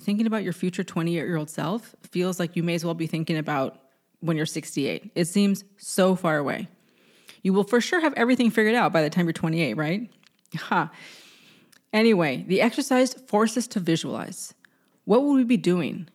thinking about your future 28-year-old self feels like you may as well be thinking about when you're 68. It seems so far away. You will for sure have everything figured out by the time you're 28, right? Ha. Anyway, the exercise forced us to visualize. What would we be doing?